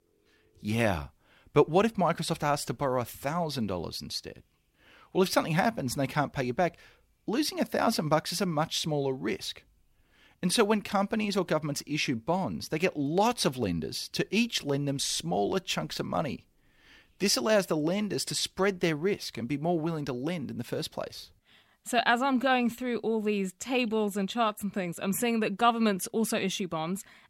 Yeah. But what if Microsoft asked to borrow $1000 instead? Well, if something happens and they can't pay you back, losing 1000 bucks is a much smaller risk. And so when companies or governments issue bonds, they get lots of lenders to each lend them smaller chunks of money. This allows the lenders to spread their risk and be more willing to lend in the first place. So, as I'm going through all these tables and charts and things, I'm seeing that governments also issue bonds,